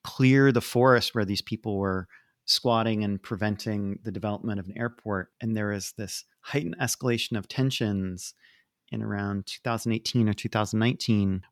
clear the forest where these people were squatting and preventing the development of an airport and there is this heightened escalation of tensions in around 2018 or